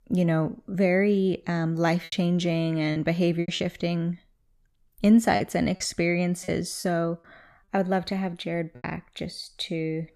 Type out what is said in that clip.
you know, very um, life changing and behavior shifting insights and experiences. So, I would love to have Jared back just to